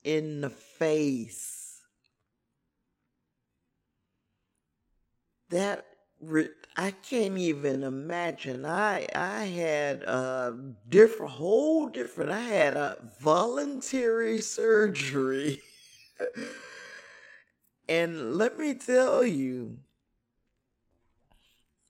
in the face. That I can't even imagine. I, I had a different, whole different, I had a voluntary surgery. and let me tell you,